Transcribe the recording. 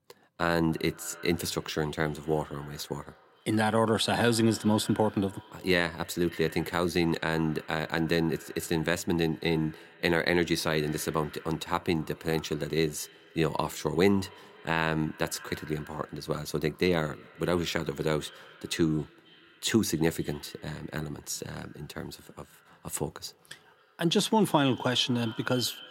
and it's infrastructure in terms of water and wastewater. In that order. So housing is the most important of them. Yeah, absolutely. I think housing and uh, and then it's it's the investment in, in, in our energy side and this about untapping the potential that is, you know, offshore wind. Um that's critically important as well. So I think they are, without a shadow of the two two significant um, elements uh, in terms of, of, of focus. And just one final question, then, because